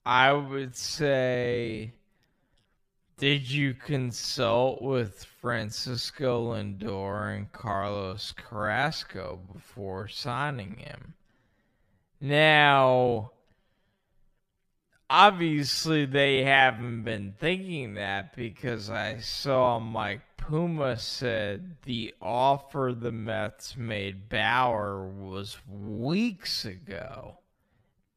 I would say, did you consult with Francisco Lindor and Carlos Carrasco before signing him? Now, obviously they haven't been thinking that because I saw Mike Puma said the offer the Mets made Bauer was weeks ago,